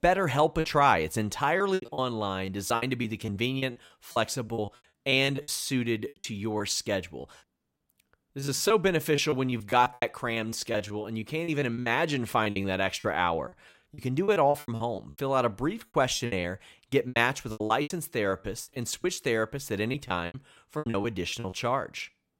BetterHelp a try. It's entirely online, designed to be the convenient, flexible, and suited to your schedule. This is so beneficial when you've got that crammed schedule and you can't even imagine finding that extra hour. You can do it all from home. Fill out a brief questionnaire, get matched with a licensed therapist, and switch therapists at any time for no additional charge.